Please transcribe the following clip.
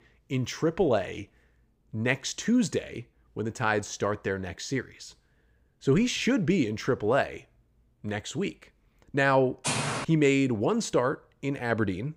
in AAA next Tuesday when the Tides start their next series. So he should be in AAA next week. Now, he made one start in Aberdeen.